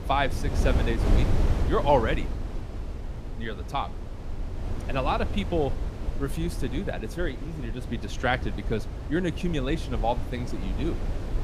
five, six, seven days a week, you're already. Near the top. And a lot of people refuse to do that. It's very easy to just be distracted because you're an accumulation of all the things that you do.